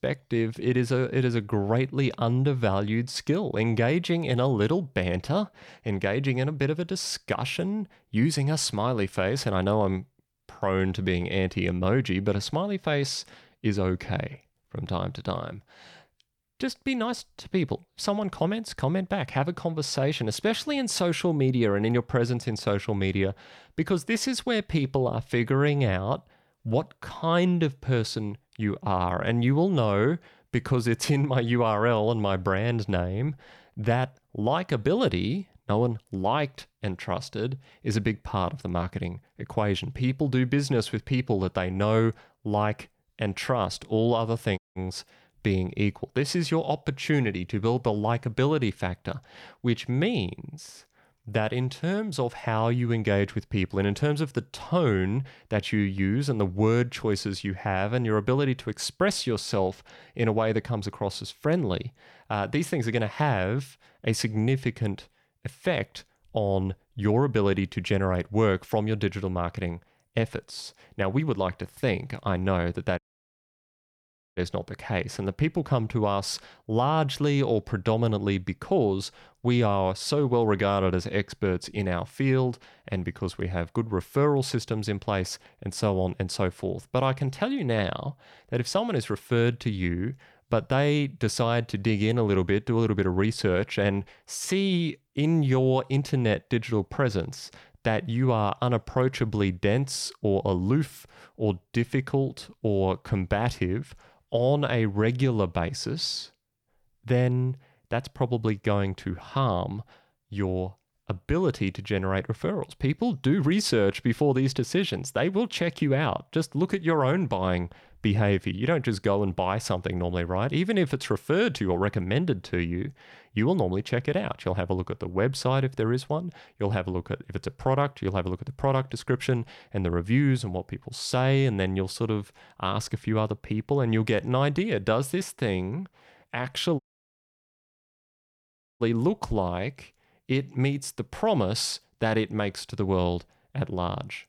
it is a it is a greatly undervalued skill engaging in a little banter, engaging in a bit of a discussion using a smiley face and I know I'm prone to being anti-emoji, but a smiley face is okay from time to time. Just be nice to people. Someone comments, comment back, have a conversation, especially in social media and in your presence in social media, because this is where people are figuring out what kind of person you are. And you will know, because it's in my URL and my brand name, that likability, no one liked and trusted, is a big part of the marketing equation. People do business with people that they know, like, and trust. All other things. Being equal. This is your opportunity to build the likability factor, which means that in terms of how you engage with people, and in terms of the tone that you use, and the word choices you have, and your ability to express yourself in a way that comes across as friendly, uh, these things are going to have a significant effect on your ability to generate work from your digital marketing. Efforts. Now, we would like to think, I know, that that is not the case. And the people come to us largely or predominantly because we are so well regarded as experts in our field and because we have good referral systems in place and so on and so forth. But I can tell you now that if someone is referred to you, but they decide to dig in a little bit, do a little bit of research and see in your internet digital presence, That you are unapproachably dense or aloof or difficult or combative on a regular basis, then that's probably going to harm your. Ability to generate referrals. People do research before these decisions. They will check you out. Just look at your own buying behavior. You don't just go and buy something normally, right? Even if it's referred to or recommended to you, you will normally check it out. You'll have a look at the website if there is one. You'll have a look at, if it's a product, you'll have a look at the product description and the reviews and what people say. And then you'll sort of ask a few other people and you'll get an idea Does this thing actually look like it meets the promise? That it makes to the world at large.